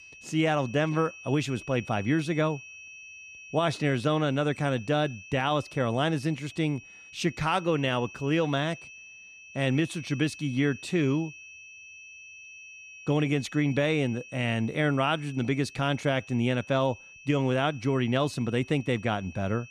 Seattle, Denver. I wish it was played five years ago. Washington, Arizona, another kind of dud. Dallas, Carolina's interesting. Chicago now with Khalil Mack and Mr. Trubisky year two going against Green Bay and and Aaron Rodgers and the biggest contract in the NFL, dealing without Jordy Nelson, but they think they've gotten better.